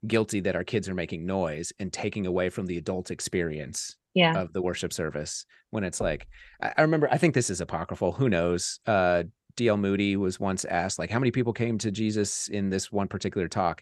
guilty that our kids are making noise and taking away from the adult experience yeah. of the worship service. When it's like, I-, I remember, I think this is apocryphal. Who knows? Uh, DL Moody was once asked, like, how many people came to Jesus in this one particular talk?